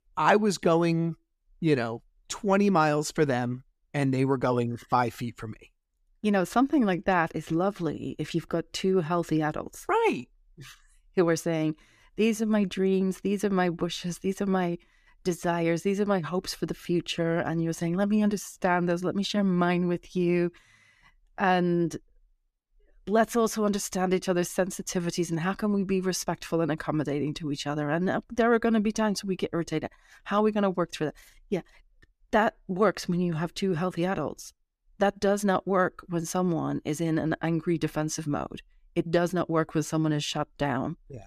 I was going, you know, 20 miles for them and they were going five feet for me. You know, something like that is lovely if you've got two healthy adults. Right. Who are saying, these are my dreams. These are my wishes. These are my desires. These are my hopes for the future. And you're saying, let me understand those. Let me share mine with you. And, Let's also understand each other's sensitivities and how can we be respectful and accommodating to each other. And there are going to be times we get irritated. How are we going to work through that? Yeah, that works when you have two healthy adults. That does not work when someone is in an angry defensive mode. It does not work when someone is shut down